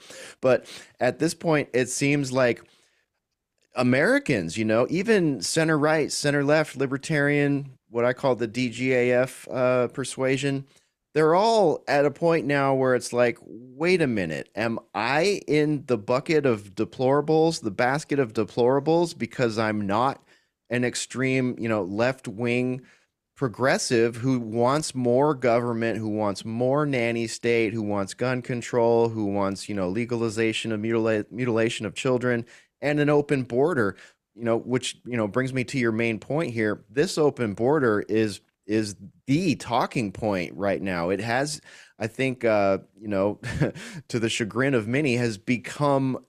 but at this point, it seems like americans, you know, even center-right, center-left libertarian, what i call the dgaf uh, persuasion, they're all at a point now where it's like wait a minute am i in the bucket of deplorables the basket of deplorables because i'm not an extreme you know left wing progressive who wants more government who wants more nanny state who wants gun control who wants you know legalization of mutil- mutilation of children and an open border you know which you know brings me to your main point here this open border is is the talking point right now it has i think uh you know to the chagrin of many has become